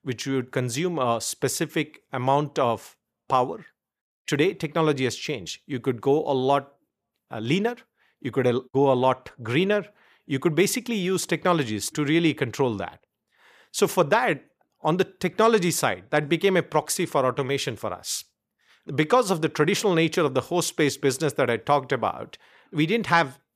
which would consume a specific amount of power. Today, technology has changed. You could go a lot leaner, you could go a lot greener. You could basically use technologies to really control that. So, for that, on the technology side, that became a proxy for automation for us because of the traditional nature of the host-based business that i talked about, we didn't have